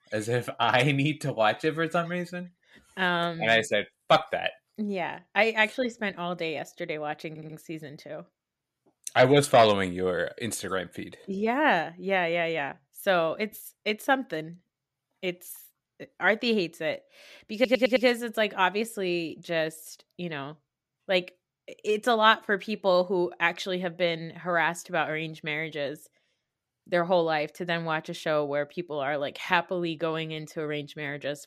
as if i need to watch it for some reason Um, and i said fuck that yeah. I actually spent all day yesterday watching season 2. I was following your Instagram feed. Yeah. Yeah, yeah, yeah. So, it's it's something. It's Arthi hates it because it's like obviously just, you know, like it's a lot for people who actually have been harassed about arranged marriages their whole life to then watch a show where people are like happily going into arranged marriages